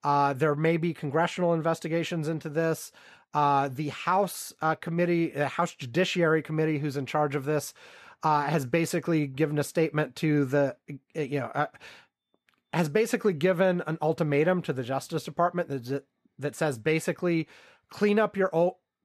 there may be congressional investigations into this. Uh, the House uh, Committee, the House Judiciary Committee, who's in charge of this, uh, has basically given a statement to the you know uh, has basically given an ultimatum to the Justice Department that that says basically clean up your old.